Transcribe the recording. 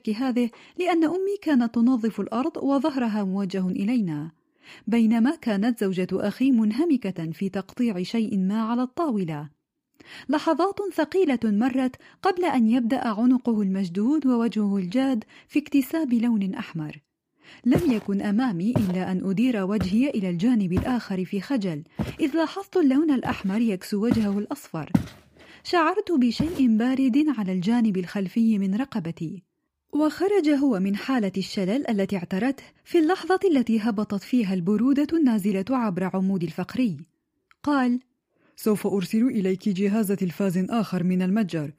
هذه لان امي كانت تنظف الارض وظهرها موجه الينا بينما كانت زوجه اخي منهمكه في تقطيع شيء ما على الطاوله لحظات ثقيله مرت قبل ان يبدا عنقه المشدود ووجهه الجاد في اكتساب لون احمر لم يكن امامي الا ان ادير وجهي الى الجانب الاخر في خجل اذ لاحظت اللون الاحمر يكسو وجهه الاصفر شعرت بشيء بارد على الجانب الخلفي من رقبتي وخرج هو من حالة الشلل التي اعترته في اللحظة التي هبطت فيها البرودة النازلة عبر عمود الفقري قال سوف ارسل اليك جهاز تلفاز اخر من المتجر